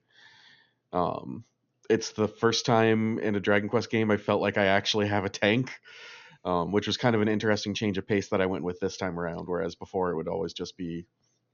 um it's the first time in a dragon quest game i felt like i actually have a tank um which was kind of an interesting change of pace that i went with this time around whereas before it would always just be